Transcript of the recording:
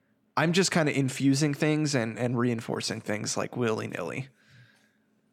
I'm just kind of infusing things and and reinforcing things like willy-nilly.